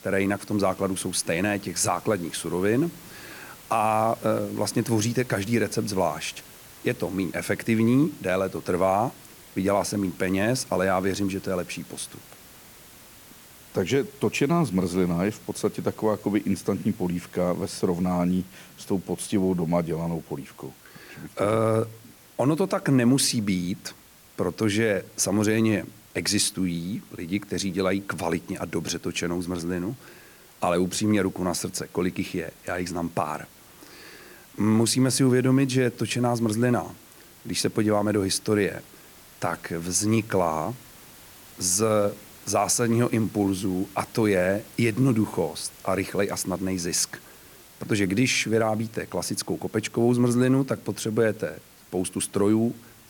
jinak v tom základu jsou stejné, těch základních surovin, a vlastně tvoříte každý recept zvlášť. Je to méně efektivní, déle to trvá, vydělá se méně peněz, ale já věřím, že to je lepší postup. Takže točená zmrzlina je v podstatě taková jakoby instantní polívka ve srovnání s tou poctivou doma dělanou polívkou. Uh, ono to tak nemusí být, protože samozřejmě existují lidi, kteří dělají kvalitně a dobře točenou zmrzlinu, ale upřímně ruku na srdce, kolik jich je, já jich znám pár. Musíme si uvědomit, že točená zmrzlina, když se podíváme do historie, tak vznikla z zásadního impulzu a to je jednoduchost a rychlej a snadný zisk. Protože když vyrábíte klasickou kopečkovou zmrzlinu, tak potřebujete spoustu strojů,